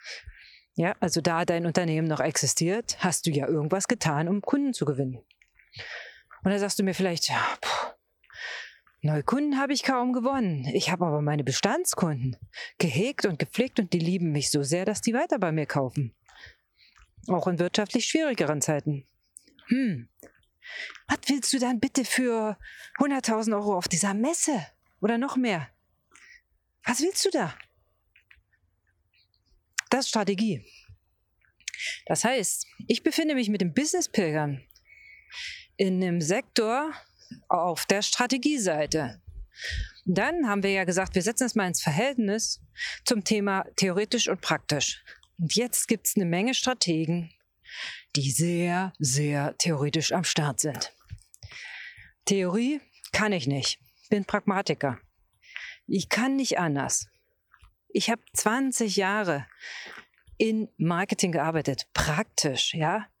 Ja, also da dein Unternehmen noch existiert, hast du ja irgendwas getan, um Kunden zu gewinnen. Und da sagst du mir vielleicht, ja, boah, neue Kunden habe ich kaum gewonnen. Ich habe aber meine Bestandskunden gehegt und gepflegt und die lieben mich so sehr, dass die weiter bei mir kaufen. Auch in wirtschaftlich schwierigeren Zeiten. Hm. Was willst du dann bitte für. 100.000 Euro auf dieser Messe oder noch mehr. Was willst du da? Das ist Strategie. Das heißt, ich befinde mich mit dem Business Pilgern in einem Sektor auf der Strategieseite. Und dann haben wir ja gesagt, wir setzen es mal ins Verhältnis zum Thema theoretisch und praktisch. Und jetzt gibt es eine Menge Strategen, die sehr, sehr theoretisch am Start sind. Theorie kann ich nicht. Bin Pragmatiker. Ich kann nicht anders. Ich habe 20 Jahre in Marketing gearbeitet, praktisch, ja?